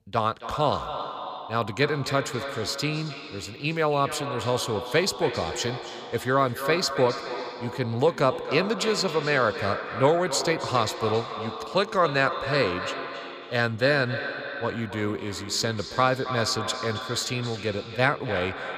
Now, to get in touch with Christine, there's an email option. There's also a Facebook option. If you're on Facebook, you can look up Images of America, Norwich State Hospital. You click on that page and then. What you do is you send a private message, and Christine will get it that way.